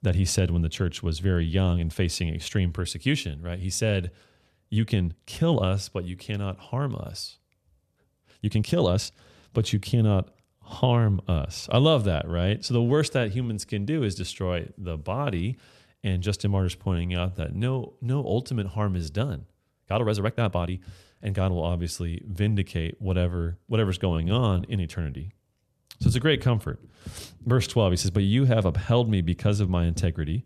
that he said when the church was very young and facing extreme persecution right he said you can kill us but you cannot harm us you can kill us but you cannot harm us i love that right so the worst that humans can do is destroy the body and justin martyrs pointing out that no no ultimate harm is done god will resurrect that body and god will obviously vindicate whatever whatever's going on in eternity so it's a great comfort verse 12 he says but you have upheld me because of my integrity